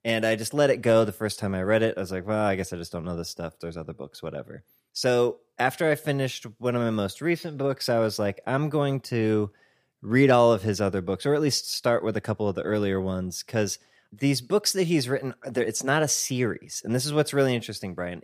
And I just let it go the first time I read it. I was like, well, I guess I just don't know this stuff. There's other books, whatever. So. After I finished one of my most recent books, I was like, I'm going to read all of his other books, or at least start with a couple of the earlier ones, because these books that he's written, it's not a series. And this is what's really interesting, Brian.